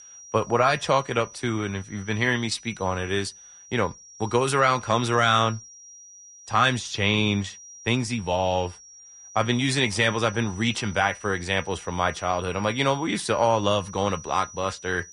but what i chalk it up to and if you've been hearing me speak on it is you know what goes around comes around. Times change. Things evolve. I've been using examples. I've been reaching back for examples from my childhood. I'm like, you know, we used to all love going to Blockbuster.